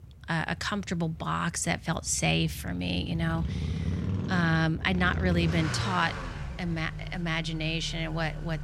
a comfortable box that felt safe for me, you know um I'd not really been taught ima- imagination and what what